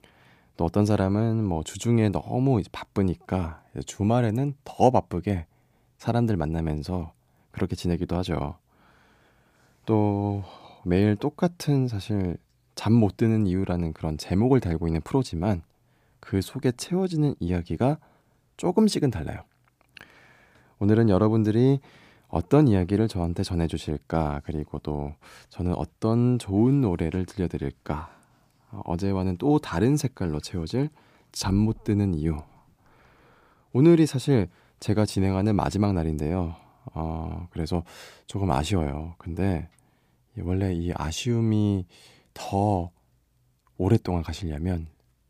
또 어떤 사람은 뭐 주중에 너무 이제 바쁘니까 주말에는 더 바쁘게 사람들 만나면서 그렇게 지내기도 하죠. 또 매일 똑같은 사실 잠못 드는 이유라는 그런 제목을 달고 있는 프로지만. 그 속에 채워지는 이야기가 조금씩은 달라요. 오늘은 여러분들이 어떤 이야기를 저한테 전해 주실까 그리고 또 저는 어떤 좋은 노래를 들려드릴까 어제와는 또 다른 색깔로 채워질 잠못 드는 이유 오늘이 사실 제가 진행하는 마지막 날인데요. 어, 그래서 조금 아쉬워요. 근데 원래 이 아쉬움이 더 오랫동안 가시려면